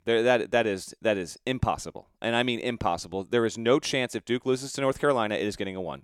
that that is that is impossible, and I mean impossible. There is no chance if Duke loses to North Carolina, it is getting a one.